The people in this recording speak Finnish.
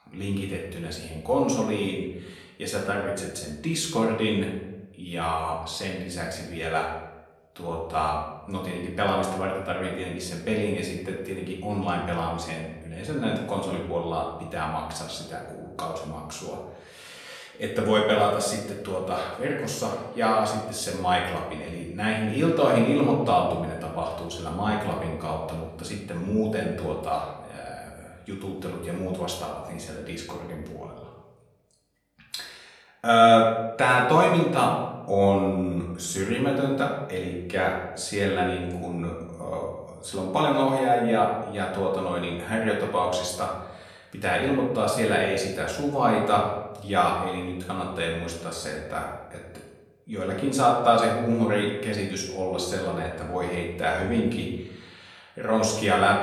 linkitettynä siihen konsoliin. Ja sä tarvitset sen Discordin ja sen lisäksi vielä tuota, no tietenkin pelaamista varten tarvitsee tietenkin sen pelin. Ja sitten tietenkin online pelaamiseen yleensä näitä konsolipuolella pitää maksaa sitä kuukausimaksua että voi pelata sitten tuota verkossa ja sitten sen MyClubin. Eli näihin iltoihin ilmoittautuminen tapahtuu sillä MyClubin kautta, mutta sitten muuten tuota äh, jututtelut ja muut vastaavat niin siellä Discordin puolella. Äh, Tämä toiminta on syrjimätöntä, eli siellä niin äh, sillä on paljon ohjaajia ja tuota noin niin pitää ilmoittaa, siellä ei sitä suvaita, ja, eli nyt kannattaa muistaa se, että, että joillakin saattaa se huumorikäsitys olla sellainen, että voi heittää hyvinkin ronskia